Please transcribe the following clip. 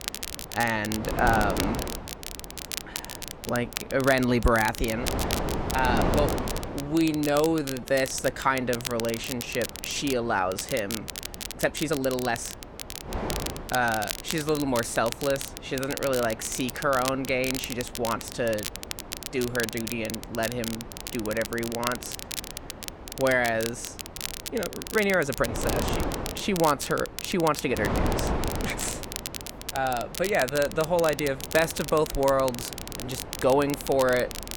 and. Um, like a Baratheon. Baratheon, uh, but we know that that's the kind of relationship she allows him. Except she's a little less, uh, she's a little more selfless. She doesn't really like seek her own gain. She just wants to do her duty and let him do whatever he wants. Whereas, you know, Rainier is a princess. She she wants her. She wants to get her dues. But yeah, the the whole idea of best of both worlds and just going for it